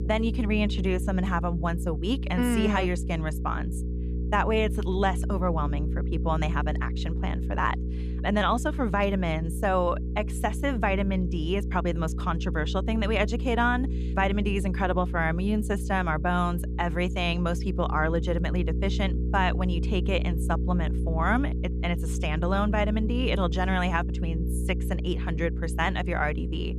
Then you can reintroduce them and have them once a week and mm. see how your skin responds that way it's less overwhelming for people and they have an action plan for that. And then also for vitamins. So excessive vitamin D is probably the most controversial thing that we educate on. Vitamin D is incredible for our immune system, our bones, everything. Most people are legitimately deficient, but when you take it in supplement form, it, and it's a standalone vitamin D, it'll generally have between 6 and 800% of your RDB